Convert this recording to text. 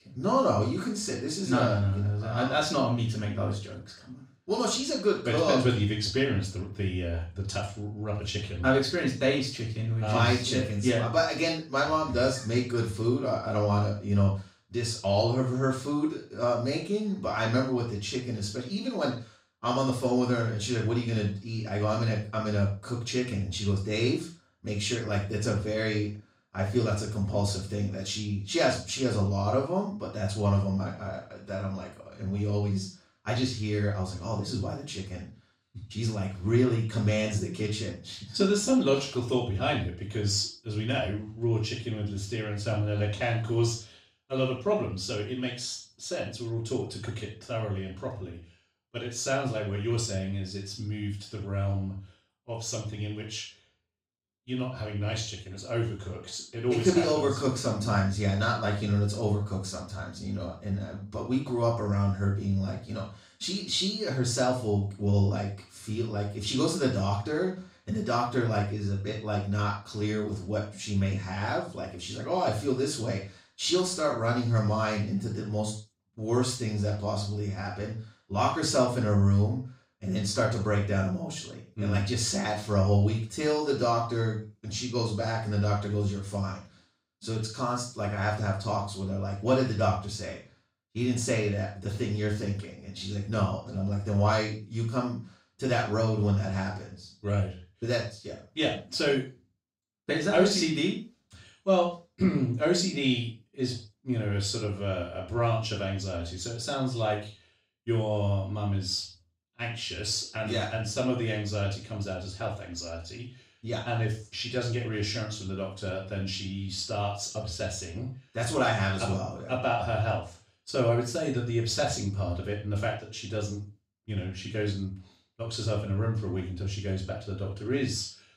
No, no, you can say this is no, a, no, no. You know, that's oh. not on me to make those jokes. Come on. Well, no, she's a good but cook. It depends whether you've experienced the the, uh, the tough rubber chicken. I've experienced Dave's chicken, which uh, is, my chicken. Yeah. yeah, but again, my mom does make good food. I, I don't want to, you know, dis all of her food uh, making. But I remember with the chicken, especially even when I'm on the phone with her and she's like, "What are you going to eat?" I go, "I'm going to I'm going to cook chicken," and she goes, "Dave, make sure like that's a very." I feel that's a compulsive thing that she she has she has a lot of them, but that's one of them I, I, that I'm like, and we always. I just hear. I was like, oh, this is why the chicken, she's like, really commands the kitchen. So there's some logical thought behind it because, as we know, raw chicken with listeria and salmonella can cause a lot of problems. So it makes sense. We're all taught to cook it thoroughly and properly, but it sounds like what you're saying is it's moved to the realm of something in which. You're not having nice chicken. It's overcooked. It always it could happens. be overcooked sometimes. Yeah, not like you know. It's overcooked sometimes. You know. And uh, but we grew up around her being like you know. She she herself will will like feel like if she goes to the doctor and the doctor like is a bit like not clear with what she may have. Like if she's like, oh, I feel this way. She'll start running her mind into the most worst things that possibly happen. Lock herself in a room. And then start to break down emotionally and mm. like just sad for a whole week till the doctor and she goes back and the doctor goes, You're fine. So it's constant, like I have to have talks with her, like, What did the doctor say? He didn't say that the thing you're thinking. And she's like, No. And I'm like, Then why you come to that road when that happens? Right. But that's, yeah. Yeah. So, but is that OCD? OCD? Well, OCD is, you know, a sort of a, a branch of anxiety. So it sounds like your mom is, anxious and yeah. and some of the anxiety comes out as health anxiety yeah and if she doesn't get reassurance from the doctor then she starts obsessing that's what i have as well about her health so i would say that the obsessing part of it and the fact that she doesn't you know she goes and locks herself in a room for a week until she goes back to the doctor is